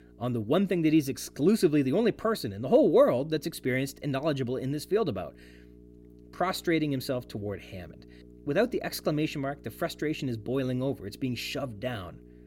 on the one thing that he's exclusively the only person in the whole world that's experienced and knowledgeable in this field about, prostrating himself toward Hammond. Without the exclamation mark, the frustration is boiling over, it's being shoved down.